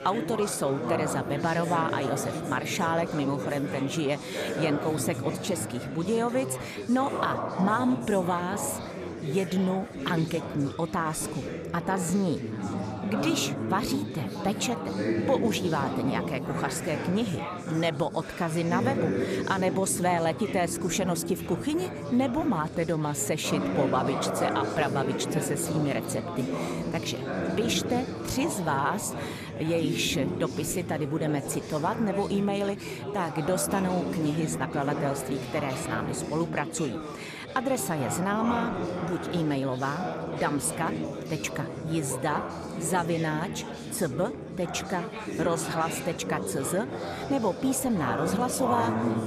autory jsou Tereza Bebarová a Josef Maršálek, mimochodem ten žije jen kousek od českých Budějovic. No a mám pro vás jednu anketní otázku. A ta zní, když vaříte, pečete, používáte nějaké kuchařské knihy nebo odkazy na webu, anebo své letité zkušenosti v kuchyni, nebo máte doma sešit po babičce a prababičce se svými recepty. Takže pište, tři z vás, jejichž dopisy tady budeme citovat, nebo e-maily, tak dostanou knihy z nakladatelství, které s námi spolupracují. Adresa je známá: buď e-mailová, damska.jizda. Zavináč cb.rozhlas.cz nebo písemná rozhlasová